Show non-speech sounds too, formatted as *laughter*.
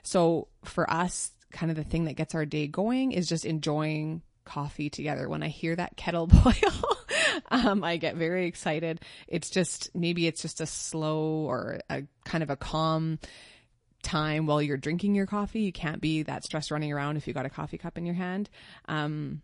So for us, kind of the thing that gets our day going is just enjoying coffee together. When I hear that kettle boil, *laughs* um, I get very excited. It's just maybe it's just a slow or a kind of a calm. Time while you're drinking your coffee, you can't be that stressed running around if you got a coffee cup in your hand. Um,